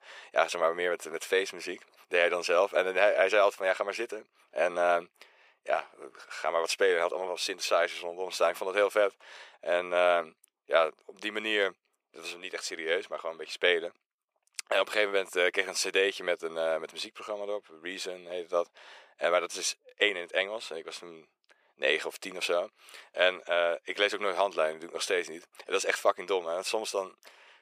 ja, zeg maar meer met, met feestmuziek, deed hij dan zelf. En hij, hij zei altijd van, ja, ga maar zitten en uh, ja, ga maar wat spelen. Hij had allemaal synthesizers rondom staan, ik vond het heel vet. En uh, ja, op die manier, dat was niet echt serieus, maar gewoon een beetje spelen. En op een gegeven moment uh, kreeg ik een cd'tje met een, uh, met een muziekprogramma erop, Reason heette dat. En, maar dat is dus één in het Engels en ik was toen... 9 of tien of zo en uh, ik lees ook nooit Dat doe ik nog steeds niet en dat is echt fucking dom en soms dan